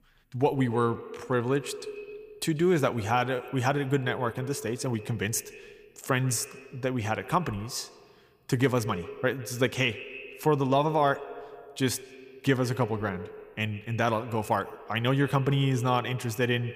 what we were privileged to do is that we had a, we had a good network in the states and we convinced friends that we had at companies to give us money right it's like hey for the love of art just give us a couple grand and and that'll go far I know your company is not interested in